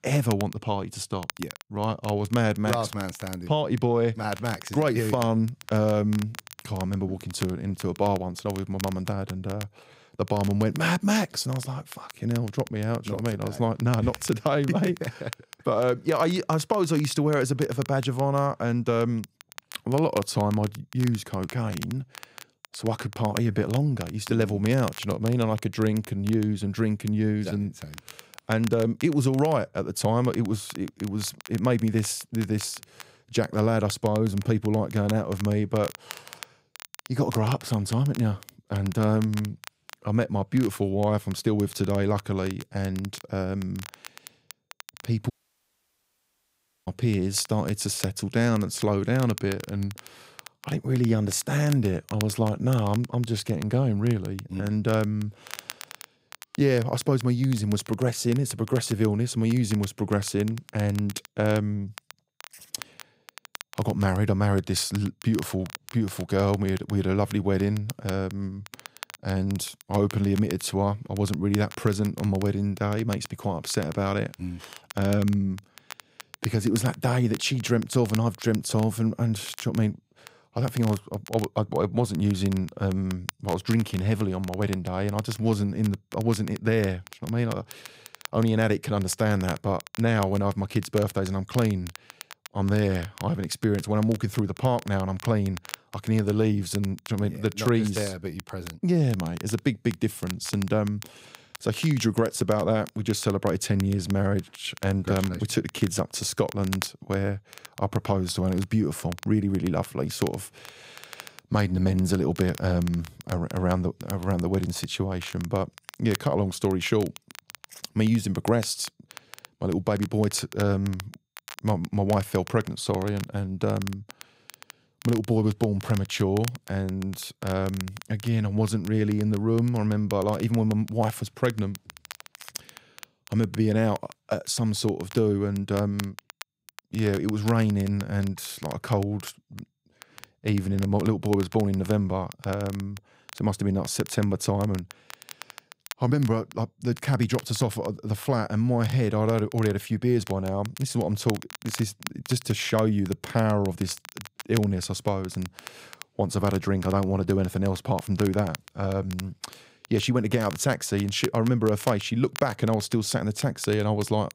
ever want the party to stop. Yeah, right. I was mad, Max. Last man standing. Party boy. Mad Max. Great it? fun. Um, oh, I remember walking to, into a bar once, and I was with my mum and dad, and. Uh, the barman went Mad Max, and I was like, "Fucking hell, drop me out!" Do you not know what I mean? Today. I was like, "No, not today, mate." yeah. But uh, yeah, I, I suppose I used to wear it as a bit of a badge of honour, and um well, a lot of the time I'd use cocaine so I could party a bit longer. I used to level me out, do you know what I mean? And I could drink and use and drink and use, yeah, and, and um it was all right at the time. It was, it, it was, it made me this, this Jack the lad, I suppose, and people like going out with me. But you got to grow up sometime, did not you? And um, I met my beautiful wife. I'm still with today, luckily. And, um, people my peers started to settle down and slow down a bit. And I didn't really understand it. I was like, no, I'm, I'm just getting going really. Mm. And, um, yeah, I suppose my using was progressing. It's a progressive illness. And my using was progressing. And, um, I got married. I married this l- beautiful, beautiful girl. We had, we had a lovely wedding. Um, and I openly admitted to her I wasn't really that present on my wedding day. It makes me quite upset about it, mm. um, because it was that day that she dreamt of and I've dreamt of. And, and do you know what I mean? I don't think I was. I, I, I wasn't using. Um, I was drinking heavily on my wedding day, and I just wasn't in the. I wasn't it there. Do you know what I mean? I, only an addict can understand that. But now, when I have my kids' birthdays and I'm clean. I'm there. Yeah. I have an experience when I'm walking through the park now, and I'm clean. I can hear the leaves and do you know what I mean? yeah, the not trees. Just there, but you're present. Yeah, mate. It's a big, big difference, and um, so huge regrets about that. We just celebrated ten years marriage, and um, we took the kids up to Scotland where I proposed to her. It was beautiful, really, really lovely. Sort of made an amends a little bit um around the around the wedding situation, but yeah. Cut a long story short. Me using Begressed, my little baby boy to um, my my wife fell pregnant. Sorry, and and um, my little boy was born premature. And um, again, I wasn't really in the room. I remember, like, even when my wife was pregnant, I remember being out at some sort of do. And um, yeah, it was raining and like a cold evening. And my little boy was born in November, um, so it must have been that like, September time. And I remember, like the cabbie dropped us off at the flat, and my head—I'd already had a few beers by now. This is what I'm talking. This is just to show you the power of this illness, I suppose. And once I've had a drink, I don't want to do anything else apart from do that. Um, yeah, she went to get out of the taxi, and she- I remember her face. She looked back, and I was still sat in the taxi, and I was